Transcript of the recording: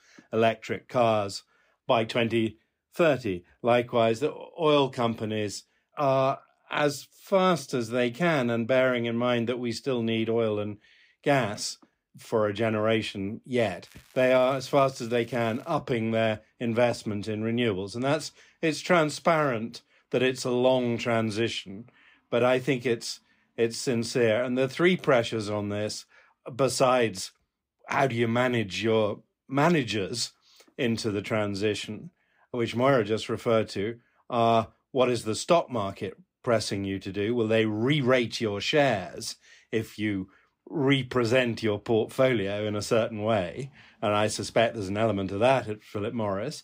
electric cars by 2030. Likewise, the oil companies are as fast as they can, and bearing in mind that we still need oil and gas for a generation yet. They are as fast as they can upping their investment in renewables. And that's it's transparent that it's a long transition. But I think it's it's sincere. And the three pressures on this besides how do you manage your managers into the transition, which Moira just referred to, are what is the stock market pressing you to do? Will they re-rate your shares if you Represent your portfolio in a certain way. And I suspect there's an element of that at Philip Morris.